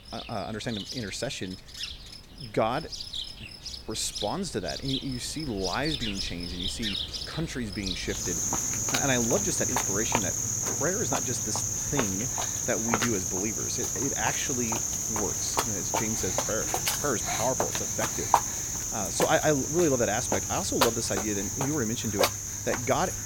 uh, understanding of intercession, God responds to that and you, you see lives being changed and you see countries being shifted and i love just that inspiration that prayer is not just this thing that we do as believers it, it actually works you know as james says prayer prayer is powerful it's effective uh, so I, I really love that aspect i also love this idea that and you already mentioned to it that god